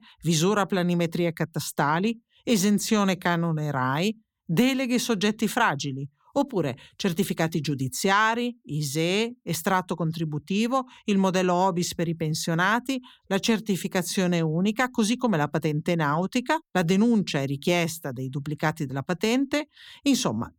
visura planimetria catastali, esenzione canone RAI, deleghe soggetti fragili oppure certificati giudiziari, ISEE, estratto contributivo, il modello Obis per i pensionati, la certificazione unica, così come la patente nautica, la denuncia e richiesta dei duplicati della patente, insomma,